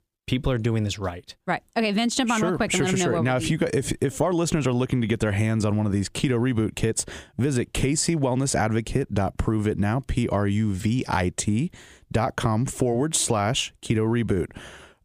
People are doing this right. Right. Okay. Vince, jump on sure, real quick. And sure. Sure. Sure. Now, if eating. you go, if if our listeners are looking to get their hands on one of these keto reboot kits, visit Casey Wellness Advocate dot p r u v i t com forward slash keto reboot.